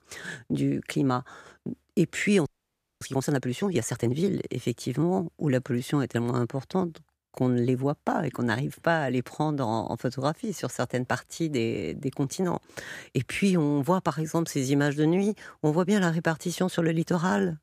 du climat. Et puis, en ce qui concerne la pollution, il y a certaines villes, effectivement, où la pollution est tellement importante qu'on ne les voit pas et qu'on n'arrive pas à les prendre en, en photographie sur certaines parties des, des continents. Et puis, on voit, par exemple, ces images de nuit, on voit bien la répartition sur le littoral